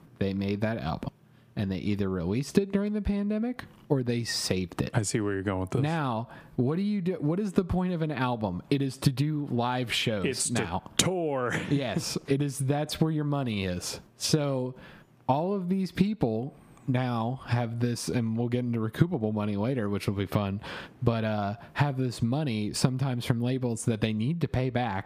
They made that album and they either released it during the pandemic or they saved it. I see where you're going with this. Now, what do you do? What is the point of an album? It is to do live shows it's now. To tour. yes. It is that's where your money is. So all of these people now have this and we'll get into recoupable money later, which will be fun. But uh have this money sometimes from labels that they need to pay